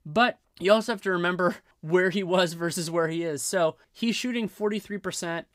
but you also have to remember where he was versus where he is. So, he's shooting